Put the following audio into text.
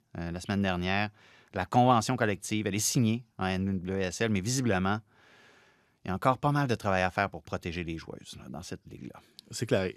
la semaine dernière. La convention collective, elle est signée en NWSL, mais visiblement, il y a encore pas mal de travail à faire pour protéger les joueuses là, dans cette ligue-là. C'est clair.